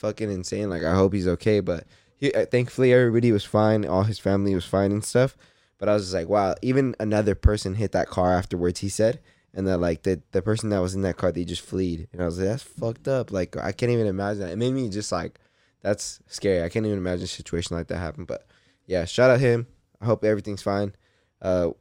insane like i hope he's okay but he uh, thankfully everybody was fine all his family was fine and stuff but i was just like wow even another person hit that car afterwards he said and that like the the person that was in that car, they just fleed. And I was like, that's fucked up. Like I can't even imagine that. It made me just like that's scary. I can't even imagine a situation like that happen. But yeah, shout out him. I hope everything's fine.